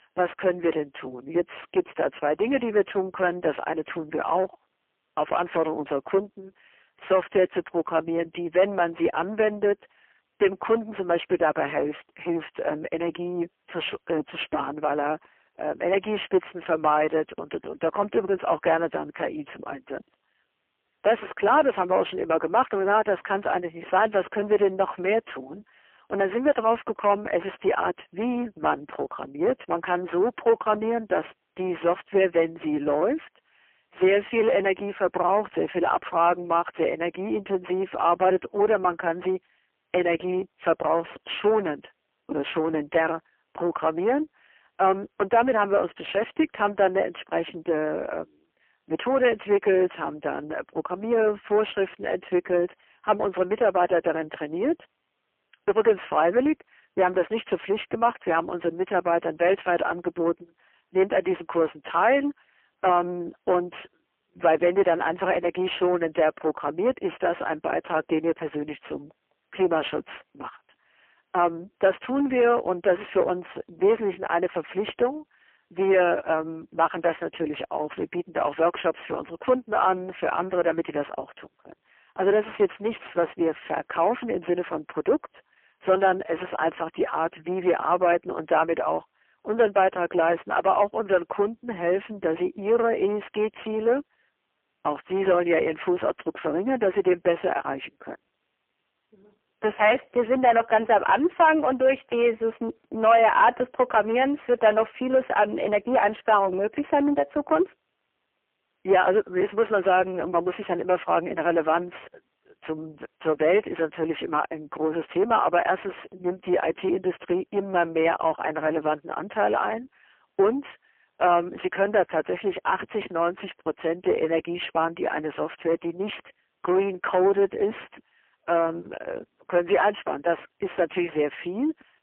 Was können wir denn tun? Jetzt gibt es da zwei Dinge, die wir tun können. Das eine tun wir auch auf Anforderung unserer Kunden. Software zu programmieren, die, wenn man sie anwendet, dem Kunden zum Beispiel dabei hilft, hilft, Energie zu sparen, weil er Energiespitzen vermeidet und, und, und. Da kommt übrigens auch gerne dann KI zum Einsatz. Das ist klar, das haben wir auch schon immer gemacht und gesagt, das kann es eigentlich nicht sein. Was können wir denn noch mehr tun? Und dann sind wir drauf gekommen, es ist die Art, wie man programmiert. Man kann so programmieren, dass die Software, wenn sie läuft, sehr viel Energie verbraucht, sehr viele Abfragen macht, sehr energieintensiv arbeitet oder man kann sie energieverbrauchsschonend oder schonender programmieren. Und damit haben wir uns beschäftigt, haben dann eine entsprechende Methode entwickelt, haben dann Programmiervorschriften entwickelt, haben unsere Mitarbeiter darin trainiert, übrigens freiwillig, wir haben das nicht zur Pflicht gemacht, wir haben unseren Mitarbeitern weltweit angeboten, nehmt an diesen Kursen teil. Und weil wenn ihr dann einfach energieschonend der programmiert, ist das ein Beitrag, den ihr persönlich zum Klimaschutz macht. Das tun wir und das ist für uns im Wesentlichen eine Verpflichtung. Wir machen das natürlich auch. Wir bieten da auch Workshops für unsere Kunden an, für andere, damit die das auch tun können. Also das ist jetzt nichts, was wir verkaufen im Sinne von Produkt, sondern es ist einfach die Art, wie wir arbeiten und damit auch unseren Beitrag leisten, aber auch unseren Kunden helfen, dass sie ihre ESG-Ziele, auch sie sollen ja ihren Fußabdruck verringern, dass sie den besser erreichen können. Das heißt, wir sind da noch ganz am Anfang und durch dieses neue Art des Programmierens wird da noch vieles an Energieeinsparung möglich sein in der Zukunft. Ja, also jetzt muss man sagen, man muss sich dann immer fragen in Relevanz zum, zur Welt ist natürlich immer ein großes Thema, aber erstens nimmt die IT-Industrie immer mehr auch einen relevanten Anteil ein und ähm, sie können da tatsächlich 80, 90 Prozent der Energie sparen, die eine Software, die nicht green coded ist, ähm, können sie einsparen. Das ist natürlich sehr viel.